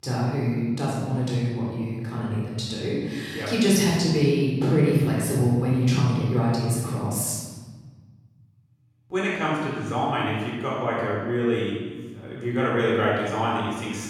who doesn't want to do what you kind of need them to do. Yep. You just have to be pretty flexible when you're trying to get your ideas across. When it comes to design, if you've got like a really if you've got a really great design that you think